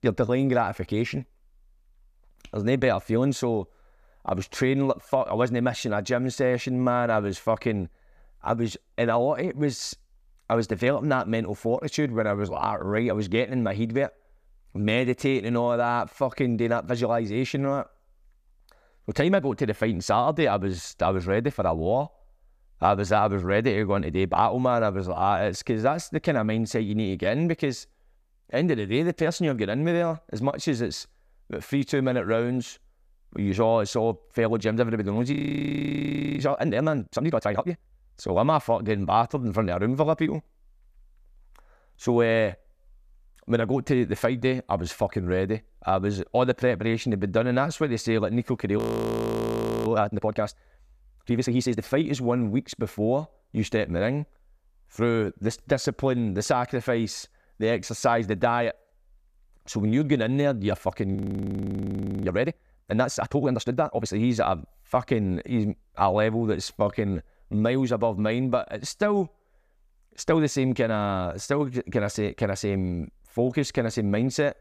you're delaying gratification. There's no better feeling. So I was training like fuck, I wasn't missing a gym session, man. I was fucking, I was, in a lot of it was, I was developing that mental fortitude when I was like, right, I was getting in my head with meditating and all of that, fucking doing that visualisation and that, the time I got to the fight on Saturday, I was, I was ready for a war, I was, I was ready to go into the battle, man, I was like, ah, it's, because that's the kind of mindset you need to get in, because, end of the day, the person you're getting in with there, as much as it's three, two minute rounds, you saw, it's all fellow gyms, everybody knows each other, in there, man, somebody's got to try and help you, so i am I fucking getting battered in front of a room of people? So uh, when I go to the fight day, I was fucking ready. I was, all the preparation had been done and that's what they say, like Nico Carrillo had in the podcast. Previously he says, the fight is won weeks before you step in the ring through this discipline, the sacrifice, the exercise, the diet. So when you are get in there, you're fucking, you're ready. And that's, I totally understood that. Obviously he's at a fucking, he's a level that's fucking, Miles above mine, but it's still, still the same kind of, still can I say, can I same focus, can I same mindset,